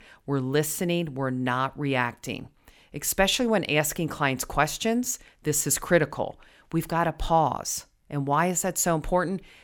we're listening, we're not reacting. Especially when asking clients questions, this is critical. We've got to pause. And why is that so important?